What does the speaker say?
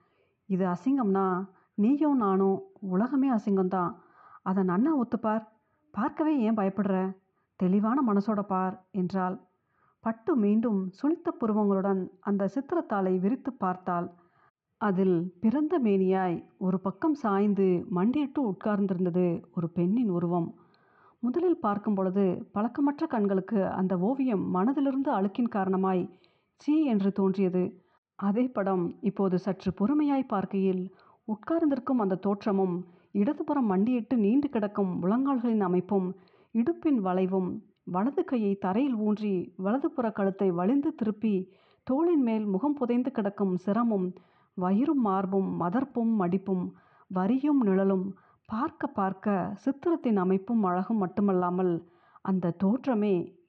இது அசிங்கம்னா நீயும் நானும் உலகமே அசிங்கம்தான் அதை அண்ணா ஒத்துப்பார் பார்க்கவே ஏன் பயப்படுற தெளிவான மனசோட பார் என்றாள் பட்டு மீண்டும் சுனித்த புருவங்களுடன் அந்த சித்திரத்தாளை விரித்து பார்த்தாள் அதில் பிறந்த மேனியாய் ஒரு பக்கம் சாய்ந்து மண்டியிட்டு உட்கார்ந்திருந்தது ஒரு பெண்ணின் உருவம் முதலில் பார்க்கும் பொழுது பழக்கமற்ற கண்களுக்கு அந்த ஓவியம் மனதிலிருந்து அழுக்கின் காரணமாய் சீ என்று தோன்றியது அதே படம் இப்போது சற்று பொறுமையாய் பார்க்கையில் உட்கார்ந்திருக்கும் அந்த தோற்றமும் இடதுபுறம் மண்டியிட்டு நீண்டு கிடக்கும் முழங்கால்களின் அமைப்பும் இடுப்பின் வளைவும் வலது கையை தரையில் ஊன்றி வலது புற கழுத்தை வலிந்து திருப்பி தோளின் மேல் முகம் புதைந்து கிடக்கும் சிரமும் வயிறும் மார்பும் மதர்ப்பும் மடிப்பும் வரியும் நிழலும் பார்க்க பார்க்க சித்திரத்தின் அமைப்பும் அழகும் மட்டுமல்லாமல் அந்த தோற்றமே